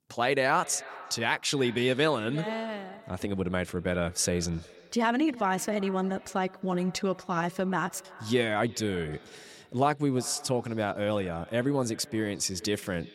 played out to actually be a villain. Yeah. I think it would have made for a better season. Do you have any advice for anyone that's like wanting to apply for maths? Yeah, I do. Like we was talking about earlier, everyone's experience is different,